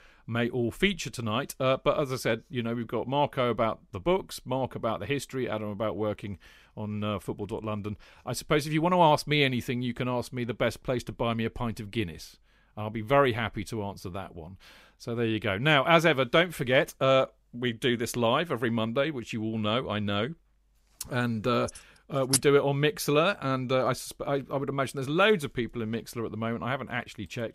may all feature tonight. Uh, But as I said, you know, we've got Marco about the books, Mark about the history, Adam about working. On uh, football.london. I suppose if you want to ask me anything, you can ask me the best place to buy me a pint of Guinness. I'll be very happy to answer that one. So there you go. Now, as ever, don't forget, uh, we do this live every Monday, which you all know, I know. And uh, uh, we do it on Mixler. And uh, I I would imagine there's loads of people in Mixler at the moment. I haven't actually